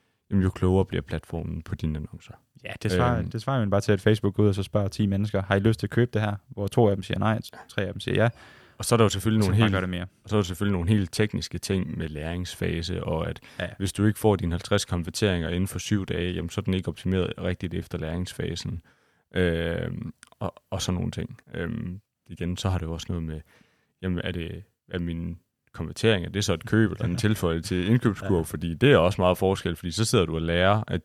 Jamen jo klogere bliver platformen på dine annoncer. Ja, det svarer, øhm. det svarer man bare til, at Facebook går ud og så spørger 10 mennesker, har I lyst til at købe det her? Hvor to af dem siger nej, tre af dem siger ja. Og så er der jo selvfølgelig nogle helt tekniske ting med læringsfase, og at ja. hvis du ikke får dine 50 konverteringer inden for syv dage, jamen så er den ikke optimeret rigtigt efter læringsfasen. Øhm, og, og sådan nogle ting. Øhm, igen, så har det jo også noget med, jamen er det... Er min konvertering, det er det så et køb eller en ja. tilføjelse til indkøbskurv? Ja. Fordi det er også meget forskel, fordi så sidder du og lærer, at